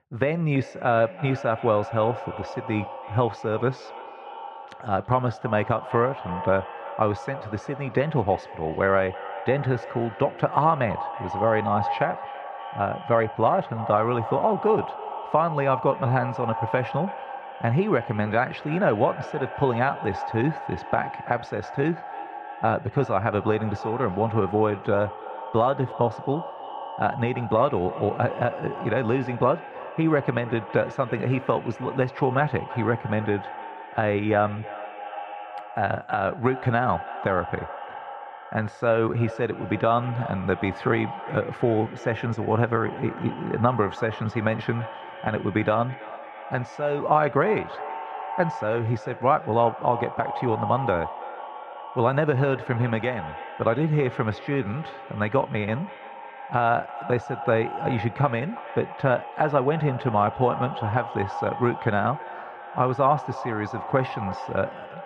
Then New, uh, New South Wales Health or the Sydney Health Service uh, promised to make up for it, and uh, I was sent to the Sydney Dental Hospital where I dentist called dr ahmed who was a very nice chap uh, very polite and i really thought oh good finally i've got my hands on a professional and he recommended actually you know what instead of pulling out this tooth this back abscess tooth uh, because i have a bleeding disorder and want to avoid uh, blood if possible uh, needing blood or, or uh, uh, you know losing blood he recommended uh, something that he felt was less traumatic he recommended a, um, a, a root canal therapy and so he said it would be done, and there'd be three, uh, four sessions or whatever, a number of sessions he mentioned, and it would be done. And so I agreed. And so he said, Right, well, I'll, I'll get back to you on the Monday. Well, I never heard from him again, but I did hear from a student, and they got me in. Uh, they said, they, You should come in. But uh, as I went into my appointment to have this uh, root canal, I was asked a series of questions uh,